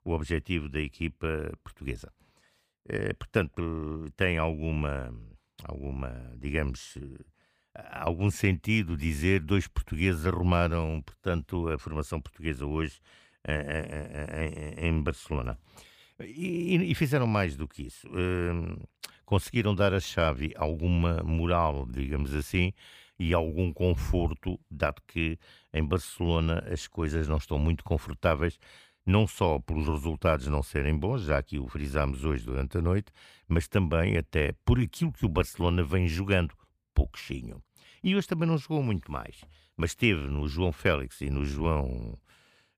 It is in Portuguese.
o objetivo da equipa portuguesa. Uh, portanto tem alguma, alguma, digamos, uh, algum sentido dizer dois portugueses arrumaram portanto a formação portuguesa hoje em uh, uh, uh, uh, um, um Barcelona. E fizeram mais do que isso. Hum, conseguiram dar a chave alguma moral, digamos assim, e algum conforto, dado que em Barcelona as coisas não estão muito confortáveis, não só pelos resultados não serem bons, já que o frisámos hoje durante a noite, mas também até por aquilo que o Barcelona vem jogando, pouquinho E hoje também não jogou muito mais. Mas teve no João Félix e no João